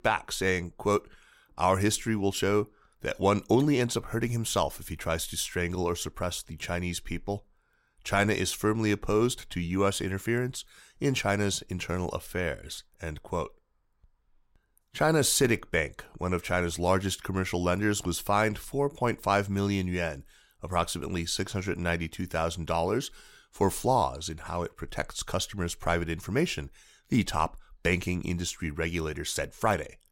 back saying, quote, our history will show that one only ends up hurting himself if he tries to strangle or suppress the Chinese people. China is firmly opposed to U.S. interference in China's internal affairs, end quote. China's Citic Bank, one of China's largest commercial lenders, was fined 4.5 million yuan, approximately $692,000, for flaws in how it protects customers' private information, the top Banking industry regulator said Friday.